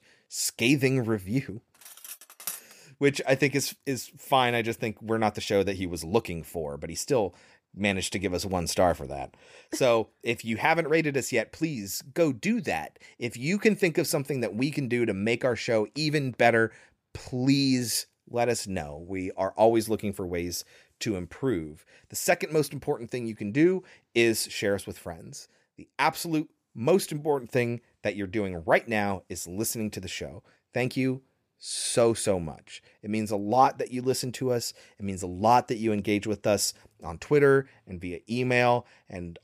scathing review, which I think is, is fine. I just think we're not the show that he was looking for, but he still managed to give us one star for that. So if you haven't rated us yet, please go do that. If you can think of something that we can do to make our show even better, please let us know. We are always looking for ways to to improve. The second most important thing you can do is share us with friends. The absolute most important thing that you're doing right now is listening to the show. Thank you so so much. It means a lot that you listen to us. It means a lot that you engage with us on Twitter and via email and